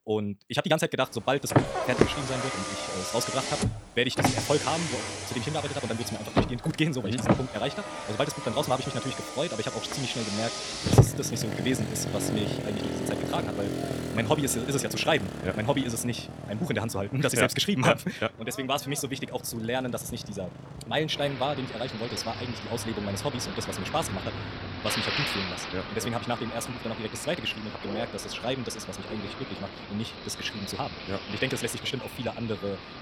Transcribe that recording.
Und ich habe die ganze Zeit gedacht, sobald das Buch fertig geschrieben sein wird und ich äh, es rausgebracht habe, werde ich diesen Erfolg haben, wo zu dem ich hingearbeitet habe, und dann wird es mir einfach durchgehend gut gehen, so weil mhm. ich diesen Punkt erreicht habe. Also, sobald das Buch dann draußen war, habe ich mich natürlich gefreut, aber ich habe auch ziemlich schnell gemerkt, dass es das nicht so gewesen ist, was mich eigentlich durch diese Zeit getragen hat, weil mein Hobby ist, ist es ja zu schreiben. Ja. Mein Hobby ist es nicht, ein Buch in der Hand zu halten, das ich ja. selbst geschrieben ja. habe. Ja. Und deswegen war es für mich so wichtig, auch zu lernen, dass es nicht dieser. Meilenstein war, den ich erreichen wollte, es war eigentlich die Auslebung meines Hobbys und das, was mir Spaß gemacht hat, was mich hat gut fühlen lassen. Ja, und deswegen ja. habe ich nach dem ersten Buch dann auch direkt das zweite geschrieben und habe gemerkt, dass das Schreiben das ist, was mich eigentlich glücklich macht und nicht das geschrieben zu haben. Ja. Und ich denke, es lässt sich bestimmt auf viele andere